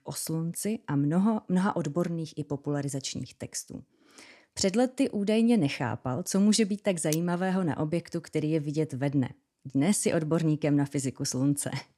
o slunci a mnoho, mnoha odborných i popularizačních textů. Před lety údajně nechápal, co může být tak zajímavého na objektu, který je vidět ve dne, dnes si odborníkem na fyziku slunce.